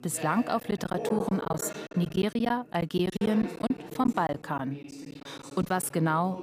bislang auf Literaturen aus Nigeria, Algerien und vom Balkan. Und was genau